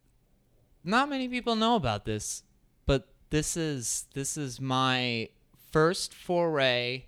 not many people know about this, but this is this is my first foray